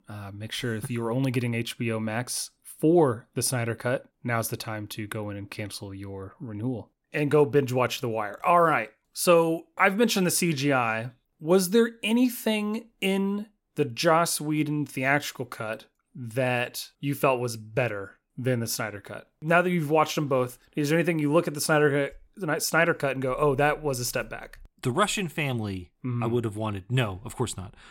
Uh, make sure if you're only getting HBO Max for the Snyder Cut, now's the time to go in and cancel your renewal and go binge watch The Wire. All right. So I've mentioned the CGI. Was there anything in the Joss Whedon theatrical cut? That you felt was better than the Snyder Cut. Now that you've watched them both, is there anything you look at the Snyder Cut, the Snyder Cut and go, "Oh, that was a step back"? The Russian family, mm. I would have wanted. No, of course not.